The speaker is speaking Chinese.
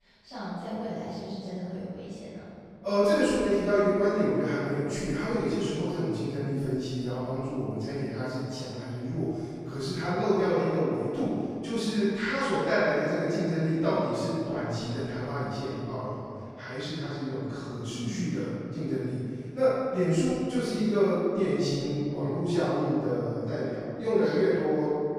上，在未来是不是真的会有危险呢？呃，这本书里面提到一个观点，我觉得还蛮有趣的。他说有些时候这种竞争力分析，然后帮助我们拆解它是强还是弱，可是它漏掉了一个维度，就是它所带来的这个竞争力到底是短期的昙花一现、一炮而红，还是它是一种可持续的竞争力、嗯？那脸书就是一个典型网络效应的代表，用的人越多